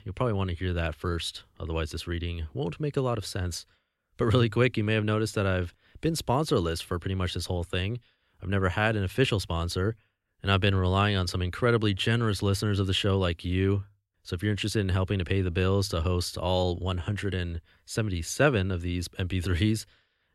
you'll probably want to hear that first. Otherwise, this reading won't make a lot of sense but really quick you may have noticed that i've been sponsorless for pretty much this whole thing i've never had an official sponsor and i've been relying on some incredibly generous listeners of the show like you so if you're interested in helping to pay the bills to host all 177 of these mp3s